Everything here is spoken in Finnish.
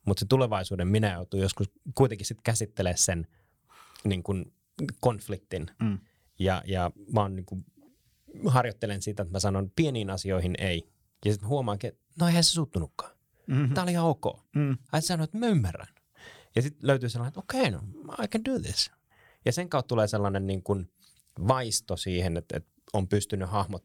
mutta se tulevaisuuden minä joutuu joskus kuitenkin sitten käsittelemään sen niinku, konfliktin. Mm. Ja, ja mä oon, niinku, harjoittelen sitä, että mä sanon pieniin asioihin ei. Ja sitten huomaankin, että no eihän se suuttunutkaan. Mm-hmm. Tää oli ihan ok. Mä mm. että mä ymmärrän. Ja sitten löytyy sellainen, että okei, okay, no I can do this. Ja sen kautta tulee sellainen niin kuin vaisto siihen, että, että, on pystynyt